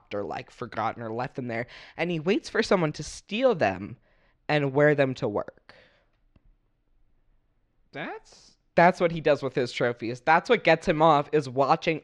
or like forgotten or left them there. and he waits for someone to steal them and wear them to work. that's that's what he does with his trophies. That's what gets him off is watching